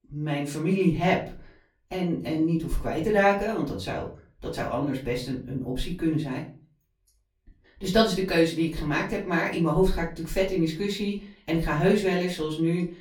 mijn familie heb. En, en niet hoef kwijt te raken. Want dat zou, dat zou anders best een, een optie kunnen zijn. Dus dat is de keuze die ik gemaakt heb. Maar in mijn hoofd ga ik natuurlijk vet in discussie. En ik ga heus wel eens, zoals nu,